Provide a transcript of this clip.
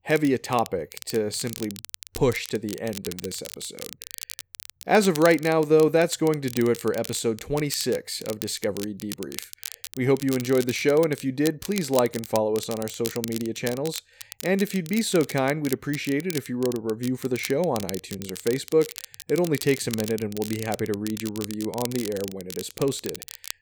heavy a topic to simply push to the end of this episode. As of right now, though, that's going to do it for episode 26 of Discovery Debrief. We hope you enjoyed the show and if you did, please like and follow us on our social media channels. And if you'd be so kind, we'd appreciate it if you wrote a review for the show on iTunes or Facebook. It only takes a minute and we'll be happy to read your review on the air when it is posted.